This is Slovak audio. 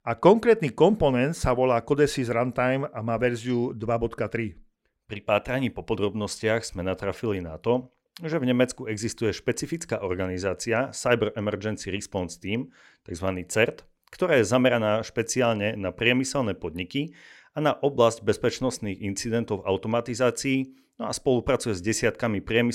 a konkrétny komponent sa volá Codesys Runtime a má verziu 2.3. Pri pátraní po podrobnostiach sme natrafili na to, že v Nemecku existuje špecifická organizácia Cyber Emergency Response Team, tzv. CERT, ktorá je zameraná špeciálne na priemyselné podniky a na oblasť bezpečnostných incidentov v no a spolupracuje s desiatkami